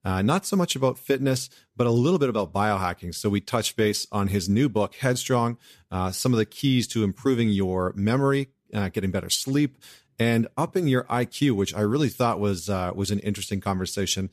uh, not so much about fitness, but a little bit about biohacking. So, we touch base on his new book, Headstrong, uh, some of the keys to improving your memory, uh, getting better sleep. And upping your i q which I really thought was uh, was an interesting conversation,